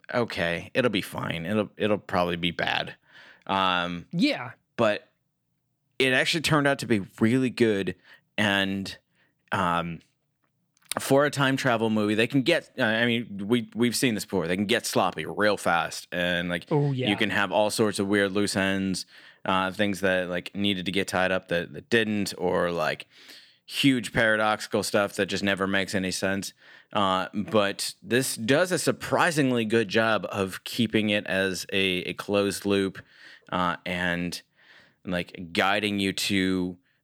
okay it'll be fine it'll it'll probably be bad um, yeah but it actually turned out to be really good and um, for a time travel movie they can get uh, i mean we we've seen this before they can get sloppy real fast and like Ooh, yeah. you can have all sorts of weird loose ends uh, things that like needed to get tied up that, that didn't or like huge paradoxical stuff that just never makes any sense. Uh, but this does a surprisingly good job of keeping it as a, a closed loop uh, and, and like guiding you to,